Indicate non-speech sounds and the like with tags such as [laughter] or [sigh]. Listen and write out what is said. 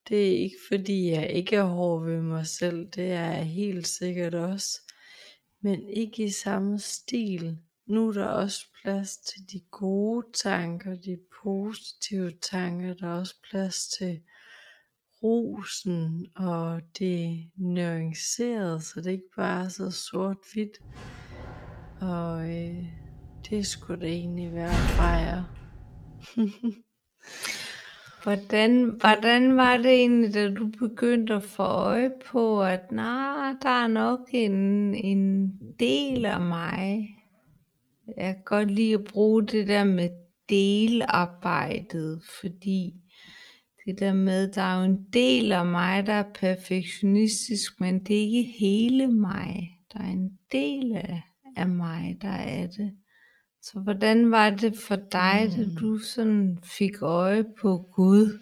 Det er ikke, fordi jeg ikke er hård ved mig selv, det er jeg helt sikkert også, men ikke i samme stil. Nu er der også plads til de gode tanker, de positive tanker, der er også plads til rosen og det nuancerede, så det ikke bare er så sort hvidt Og øh, det skulle da egentlig være at fejre. [laughs] hvordan, hvordan var det egentlig, da du begyndte at få øje på, at der er nok en, en del af mig? Jeg kan godt lige at bruge det der med delarbejdet, fordi det der med, der er jo en del af mig, der er perfektionistisk, men det er ikke hele mig, der er en del af mig, der er det. Så hvordan var det for dig, mm. at du sådan fik øje på Gud?